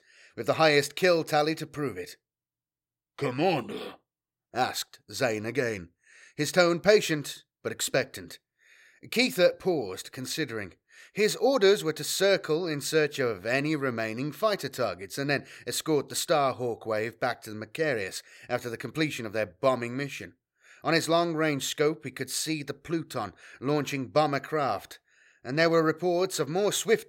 with the highest kill tally to prove it. Commander? asked Zane again, his tone patient. But expectant. Kiefer paused, considering. His orders were to circle in search of any remaining fighter targets and then escort the Star Hawk wave back to the Macarius after the completion of their bombing mission. On his long range scope, he could see the Pluton launching bomber craft, and there were reports of more Swift